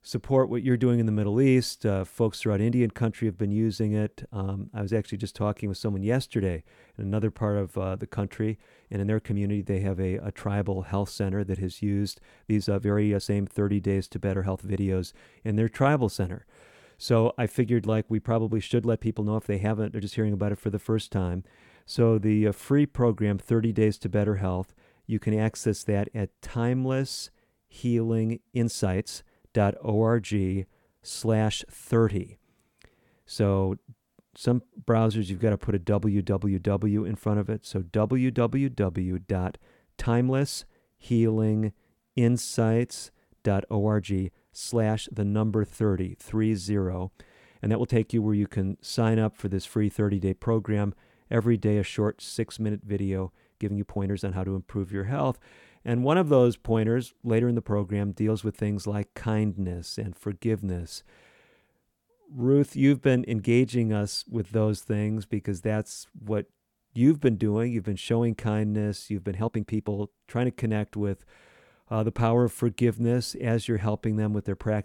Support what you're doing in the Middle East. Uh, folks throughout Indian country have been using it. Um, I was actually just talking with someone yesterday in another part of uh, the country, and in their community, they have a, a tribal health center that has used these uh, very uh, same 30 Days to Better Health videos in their tribal center. So I figured, like, we probably should let people know if they haven't, they're just hearing about it for the first time. So the uh, free program, 30 Days to Better Health, you can access that at timeless healinginsights.org slash 30 so some browsers you've got to put a www in front of it so www.timelesshealinginsights.org slash the number 30 30 and that will take you where you can sign up for this free 30-day program every day a short six-minute video giving you pointers on how to improve your health and one of those pointers later in the program deals with things like kindness and forgiveness. Ruth, you've been engaging us with those things because that's what you've been doing. You've been showing kindness, you've been helping people, trying to connect with uh, the power of forgiveness as you're helping them with their